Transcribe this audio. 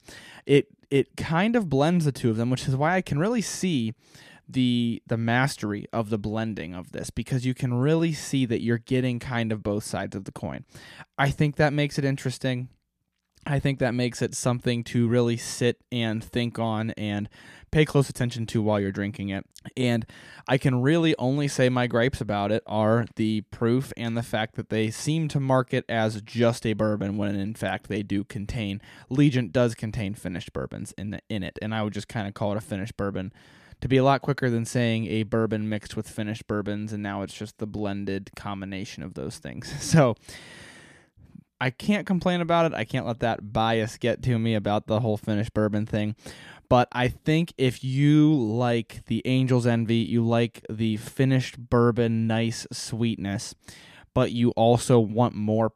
it, it kind of blends the two of them which is why i can really see the the mastery of the blending of this because you can really see that you're getting kind of both sides of the coin i think that makes it interesting I think that makes it something to really sit and think on and pay close attention to while you're drinking it. And I can really only say my gripes about it are the proof and the fact that they seem to mark as just a bourbon when in fact they do contain Legion does contain finished bourbons in the in it. And I would just kinda call it a finished bourbon. To be a lot quicker than saying a bourbon mixed with finished bourbons, and now it's just the blended combination of those things. So I can't complain about it. I can't let that bias get to me about the whole finished bourbon thing. But I think if you like the angel's envy, you like the finished bourbon, nice sweetness but you also want more